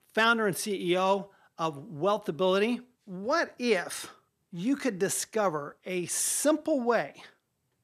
Founder and CEO of Wealthability, what if you could discover a simple way